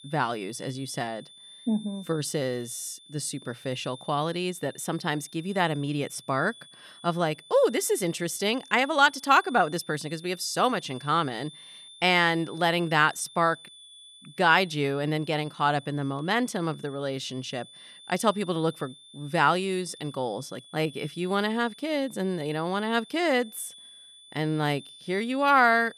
values as you said mm-hmm. versus the superficial qualities that sometimes give you that immediate spark of like oh this is interesting i have a lot to talk about with this person because we have so much in common and letting that spark guide you and then getting caught up in the momentum of the relationship i tell people to look for values and goals like like if you want to have kids and they don't want to have kids and like here you are